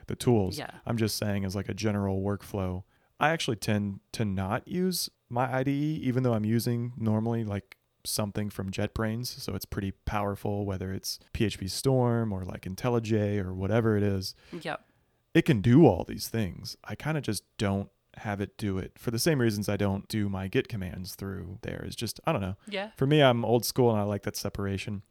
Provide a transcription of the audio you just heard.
the tools yeah. i'm just saying as like a general workflow i actually tend to not use my ide even though i'm using normally like something from jetbrains so it's pretty powerful whether it's php storm or like intellij or whatever it is yep. it can do all these things i kind of just don't have it do it for the same reasons i don't do my git commands through there it's just i don't know yeah. for me i'm old school and i like that separation